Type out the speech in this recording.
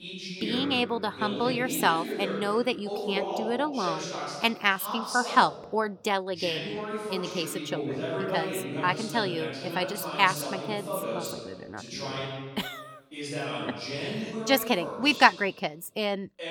being able to humble yourself and know that you can't do it alone and asking for help or delegating in the case of children. Because I can tell you, if I just ask my kids, most likely they're not going to do it. just kidding. We've got great kids. And